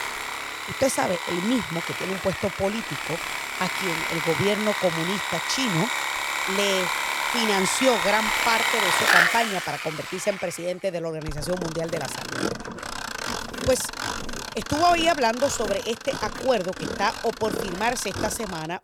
Usted sabe, el mismo que tiene un puesto político a quien el gobierno comunista chino le financió gran parte de su campaña para convertirse en presidente de la Organización Mundial de la Salud. Pues estuvo ahí hablando sobre este acuerdo que está o por firmarse esta semana